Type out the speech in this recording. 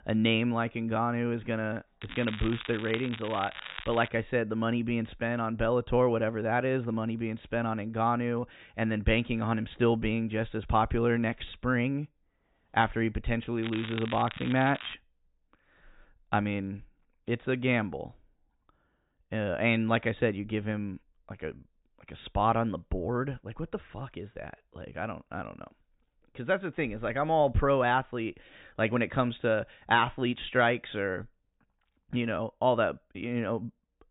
a name like Engano is gonna it's gonna boost their ratings a lot. But like I said, the money being spent on Bellator, whatever that is, the money being spent on Engano, and then banking on him still being just as popular next spring after he potentially loses a boxing match. I mean, it's a gamble. Uh, and like I said, you give him like a like a spot on the board. Like, what the fuck is that? Like, I don't I don't know because that's the thing is like i'm all pro athlete like when it comes to athlete strikes or you know all that you know